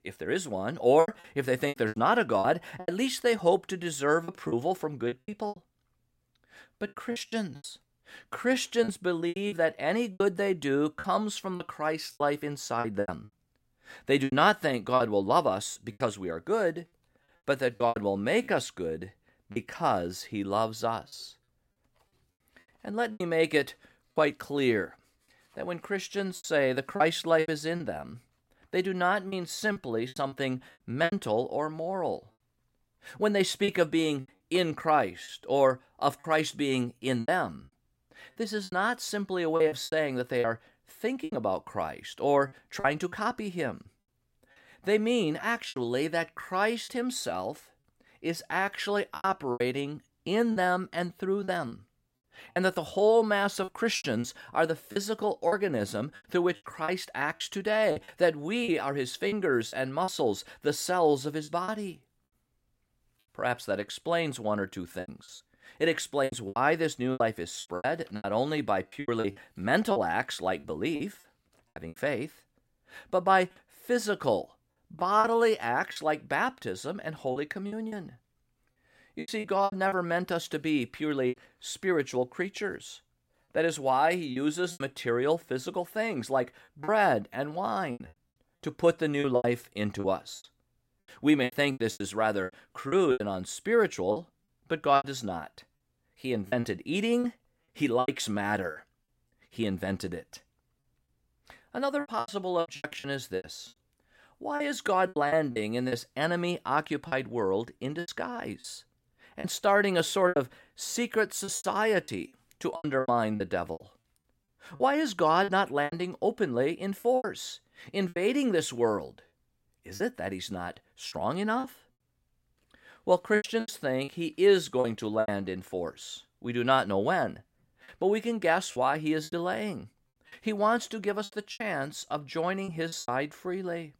if there is one, or if they think there's not a God, at least they hope to deserve approval from good people. But Christians, Christians believe that any good they do comes from the Christ life inside them. They do not think God will love us because we are good, but that God will make us good. Because He loves us. And let me make it quite clear that when Christians say the Christ life is in them, they do not mean simply something mental or moral. When they speak of being in Christ or of Christ being in them, this is not simply a way of saying that they are thinking about Christ or trying to copy Him. They mean actually that Christ Himself. Is actually operating in them and through them, and that the whole mass of Christians are the physical organism through which Christ acts today, that we are his fingers and muscles, the cells of his body. Perhaps that explains one or two things. It explains why this new life is spread not only by purely mental acts like belief, having faith, but by physical. Bodily acts like baptism and Holy Communion. You see, God never meant us to be purely spiritual creatures. That is why He uses material physical things like bread and wine to put the new life into us. We may think this is rather crude and unspiritual, but God does not. He invented eating, He likes matter, He invented it. Another possible objection is this. Why is God landing in this enemy occupied world in disguise and starting a sort of secret society to undermine the devil? Why is God not landing openly in force, invading this world? Is it that He's not strong enough? Well, Christians think He is going to land in force. We do not know when, but we can guess why He is delaying. He wants to give us the chance of joining His side freely.